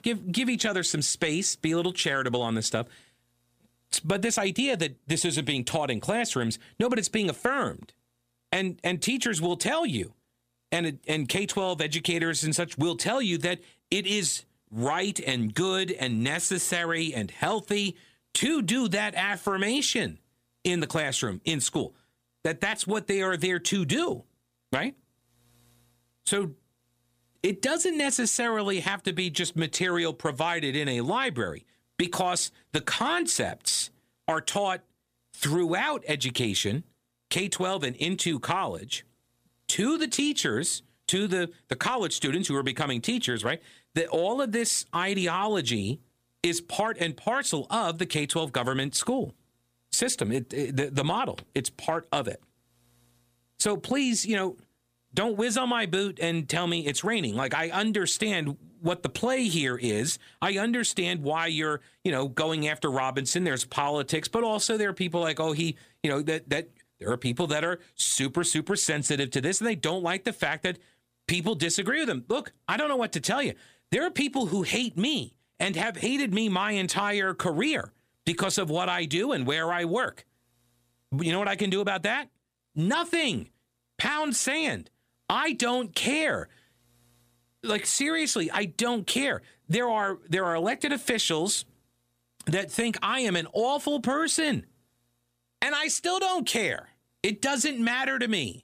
give give each other some space, be a little charitable on this stuff. But this idea that this isn't being taught in classrooms, no, but it's being affirmed, and and teachers will tell you, and and K twelve educators and such will tell you that it is right and good and necessary and healthy to do that affirmation in the classroom in school. That that's what they are there to do, right? So it doesn't necessarily have to be just material provided in a library, because the concepts are taught throughout education, K twelve and into college, to the teachers, to the, the college students who are becoming teachers, right? That all of this ideology is part and parcel of the K twelve government school system. It, it the model, it's part of it. So please, you know don't whiz on my boot and tell me it's raining. like, i understand what the play here is. i understand why you're, you know, going after robinson. there's politics. but also there are people like, oh, he, you know, that, that there are people that are super, super sensitive to this and they don't like the fact that people disagree with them. look, i don't know what to tell you. there are people who hate me and have hated me my entire career because of what i do and where i work. you know what i can do about that? nothing. pound sand. I don't care. Like seriously, I don't care. There are there are elected officials that think I am an awful person. And I still don't care. It doesn't matter to me.